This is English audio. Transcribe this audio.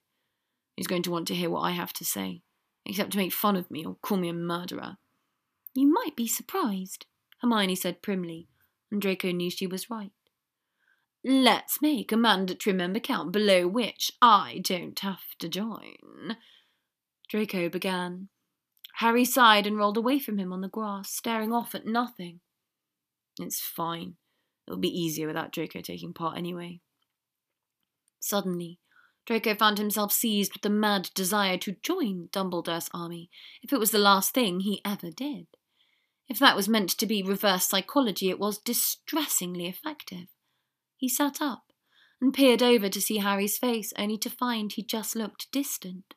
He's going to want to hear what I have to say, except to make fun of me or call me a murderer you might be surprised hermione said primly and draco knew she was right let's make a mandatory member count below which i don't have to join draco began. harry sighed and rolled away from him on the grass staring off at nothing it's fine it will be easier without draco taking part anyway suddenly draco found himself seized with the mad desire to join dumbledore's army if it was the last thing he ever did. If that was meant to be reverse psychology, it was distressingly effective. He sat up and peered over to see Harry's face, only to find he just looked distant.